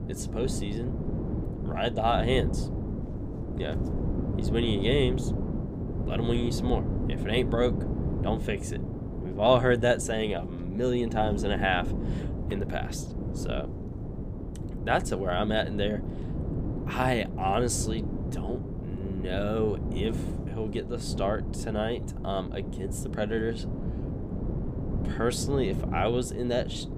it's the postseason, ride the hot hands. Yeah, he's winning you games, let him win you some more. If it ain't broke, don't fix it. We've all heard that saying a million times and a half in the past. So that's where I'm at in there. I honestly don't know if he'll get the start tonight um against the Predators. Personally, if I was in that